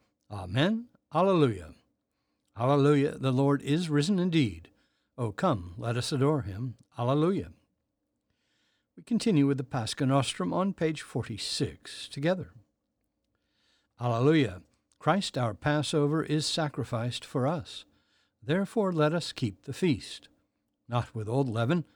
amen alleluia alleluia the lord is risen indeed oh come let us adore him alleluia. we continue with the pascha Nostrum on page forty six together alleluia christ our passover is sacrificed for us. Therefore let us keep the feast, not with old leaven,